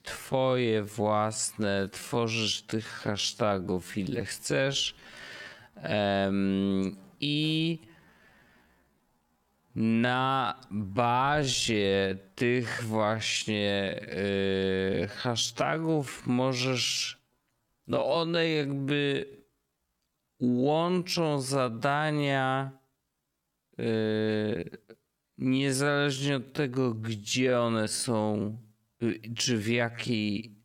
twoje własne, tworzysz tych hashtagów ile chcesz. I na bazie tych właśnie hashtagów możesz, no one jakby łączą zadania, niezależnie od tego, gdzie one są, czy w jakiej